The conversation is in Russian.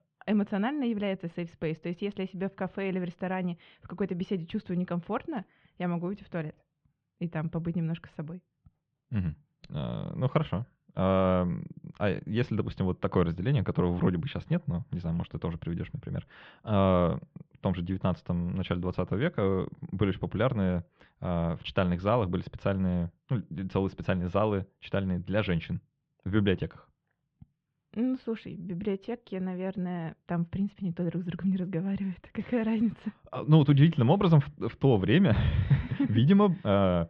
эмоционально является safe space. То есть если я себя в кафе или в ресторане в какой-то беседе чувствую некомфортно, я могу уйти в туалет и там побыть немножко с собой. Ну, хорошо. А если, допустим, вот такое разделение, которого вроде бы сейчас нет, но, не знаю, может, ты тоже приведешь мне пример, в том же 19-м, начале 20 века были очень популярны в читальных залах, были специальные, ну, целые специальные залы читальные для женщин в библиотеках. Ну, слушай, библиотеки, наверное, там, в принципе, никто друг с другом не разговаривает. Какая разница? Ну, вот удивительным образом в, в то время, видимо,